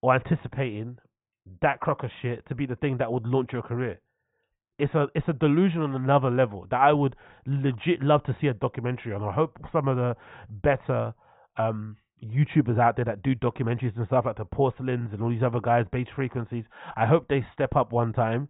or anticipating that crocker shit to be the thing that would launch your career it's a it's a delusion on another level that I would legit love to see a documentary on. I hope some of the better um youtubers out there that do documentaries and stuff like the porcelains and all these other guys bait frequencies. I hope they step up one time